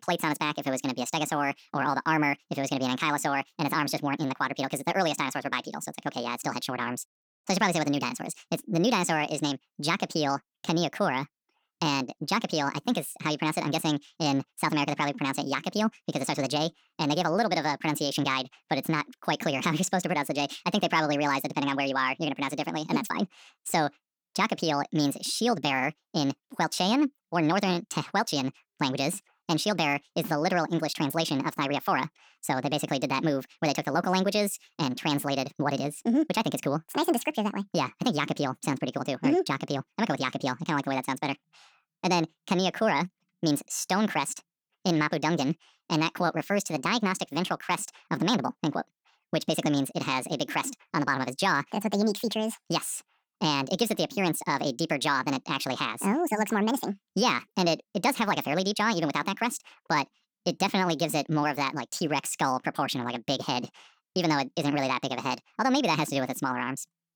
plates on its back if it was going to be a stegosaur or all the armor if it was going to be an ankylosaur, and its arms just weren't in the quadrupedal cuz the earliest dinosaurs were bipedal. So it's like, okay, yeah, it still had short arms. So I should probably say what the new dinosaur is. It's the new dinosaur is named Jacapiel Caniacura, and Jacapiel I think is how you pronounce it. I'm guessing in South America they probably pronounce it Jacapiel because it starts with a J, and they gave a little bit of a pronunciation guide, but it's not quite clear how you're supposed to pronounce the J. I think they probably realize that depending on where you are, you're going to pronounce it differently, and mm-hmm. that's fine. So Jacapiel means shield bearer in Puelchian or Northern Tehuelchian languages, and Shield Bearer is the literal English translation of Thyreophora. So they basically did that move where they took the local languages and translated what it is, mm-hmm. which I think is cool. It's nice and descriptive that way. Yeah. I think Yakapeel sounds pretty cool too. Or mm-hmm. Jacopeel. I might go with Yakapeel. I kinda like the way that sounds better. And then Kaniakura means stone crest in Mapudungan, and that quote refers to the diagnostic ventral crest of the mandible, end quote, which basically means it has a big crest on the bottom of his jaw. That's what the unique feature is? Yes, and it gives it the appearance of a deeper jaw than it actually has. Oh, so it looks more menacing. Yeah, and it, it does have like a fairly deep jaw even without that crest, but... It definitely gives it more of that like T Rex skull proportion of like a big head, even though it isn't really that big of a head. Although maybe that has to do with its smaller arms.